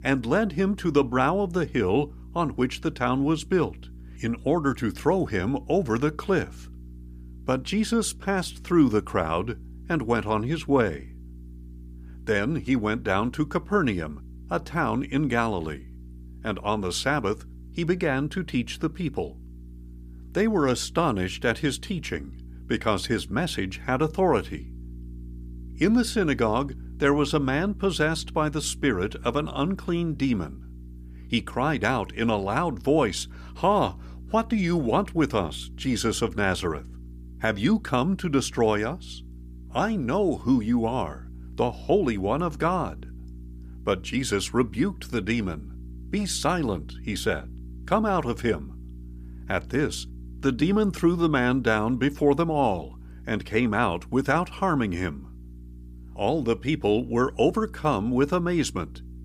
and led him to the brow of the hill on which the town was built, in order to throw him over the cliff. But Jesus passed through the crowd and went on his way. Then he went down to Capernaum, a town in Galilee, and on the Sabbath he began to teach the people. They were astonished at his teaching, because his message had authority. In the synagogue there was a man possessed by the spirit of an unclean demon. He cried out in a loud voice, Ha! What do you want with us, Jesus of Nazareth? Have you come to destroy us? I know who you are, the Holy One of God. But Jesus rebuked the demon. Be silent, he said. Come out of him. At this, the demon threw the man down before them all, and came out without harming him. All the people were overcome with amazement,